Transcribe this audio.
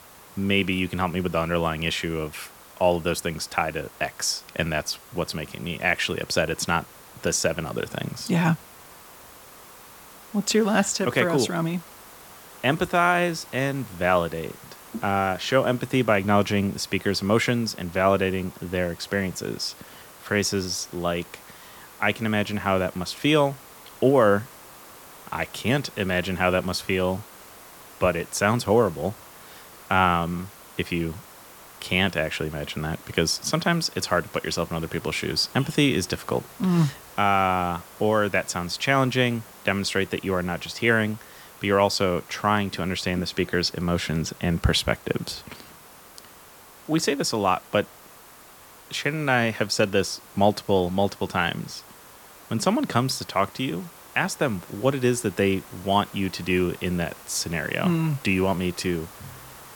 Maybe you can help me with the underlying issue of all of those things tied to X. And that's what's making me actually upset. It's not the seven other things. Yeah. What's your last tip okay, for cool. us, Rami? Empathize and validate. Uh, show empathy by acknowledging the speaker's emotions and validating their experiences. Phrases like, I can imagine how that must feel, or I can't imagine how that must feel, but it sounds horrible. Um, if you can't actually imagine that, because sometimes it's hard to put yourself in other people's shoes, empathy is difficult. Mm. Uh, or that sounds challenging, demonstrate that you are not just hearing, but you're also trying to understand the speaker's emotions and perspectives. We say this a lot, but Shannon and I have said this multiple, multiple times. When someone comes to talk to you, ask them what it is that they want you to do in that scenario. Mm. Do you want me to?